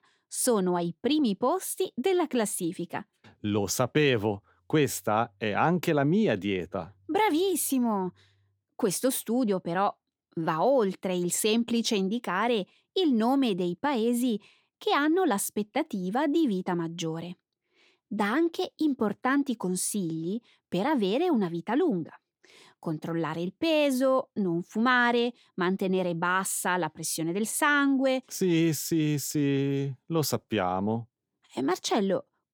sono ai primi posti della classifica. Lo sapevo, questa è anche la mia dieta! Bravissimo! Questo studio, però, va oltre il semplice indicare il nome dei paesi che hanno l'aspettativa di vita maggiore. Da anche importanti consigli per avere una vita lunga. Controllare il peso, non fumare, mantenere bassa la pressione del sangue. Sì, sì, sì, lo sappiamo. E Marcello